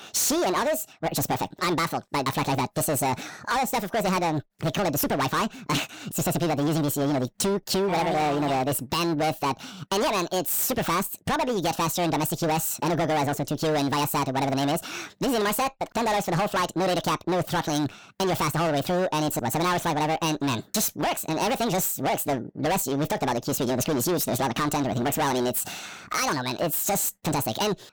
she and others were just perfect i'm baffled by a flight like that this is uh other stuff of course they had um they call it the super wi-fi to uh, so say simply that they're using this you know the two q whatever oh, yeah, the you know yeah. the, this bandwidth that and yeah, man, it's super fast. Probably you get faster in domestic US. And GoGo has also 2Q and Viasat or whatever the name is. This is in Marset, but $10 for the whole flight, no data cap, no throttling, and you're fast all the whole way through. And it's, a, what, seven hours flight, whatever. And man, just works. And everything just works. The, the rest, you, we've talked about the Q Suite. You know, the screen is huge. There's a lot of content. Everything works well. I mean, it's, I don't know, man. It's just, Fantastic. And